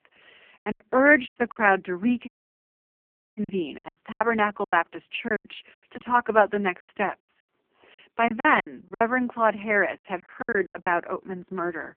and urged the crowd to reconvene at Tabernacle Baptist Church to talk about the next steps. By then, Reverend Claude Harris had heard about Oatman's murder